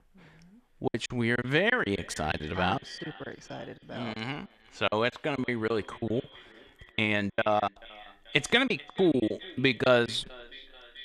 which we are very excited about. I'm Super excited about. Mm-hmm. So it's going to be really cool, and. Uh, it's gonna be cool because